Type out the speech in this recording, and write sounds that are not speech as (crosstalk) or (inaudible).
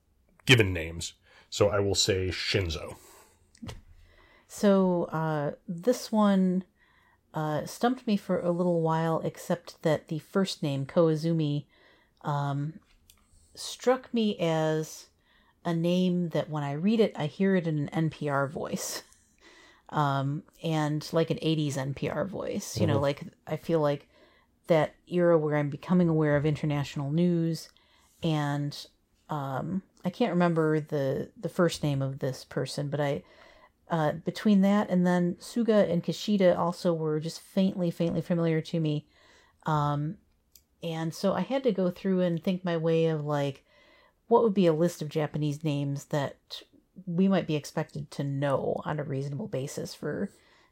given names. So I will say Shinzo. So uh, this one uh, stumped me for a little while, except that the first name, Koizumi, um, struck me as. A name that when I read it, I hear it in an NPR voice, (laughs) um, and like an '80s NPR voice. Mm-hmm. You know, like I feel like that era where I'm becoming aware of international news, and um, I can't remember the the first name of this person, but I uh, between that and then Suga and Kashida also were just faintly, faintly familiar to me, um, and so I had to go through and think my way of like what would be a list of japanese names that we might be expected to know on a reasonable basis for